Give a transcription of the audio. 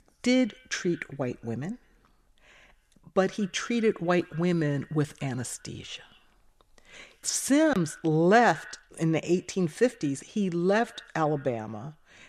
did treat white women, but he treated white women with anesthesia. Sims left in the 1850s, he left Alabama